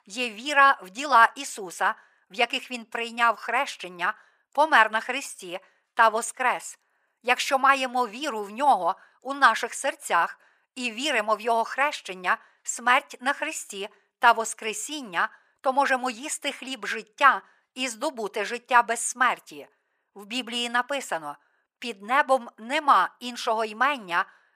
є віра в діла Ісуса, в яких Він прийняв хрещення, помер на Христі та Воскрес. Якщо маємо віру в Нього у наших серцях і віримо в Його хрещення, смерть на Христі та Воскресіння, то можемо їсти хліб життя і здобути життя без смерті». В Біблії написано, під небом нема іншого ймення,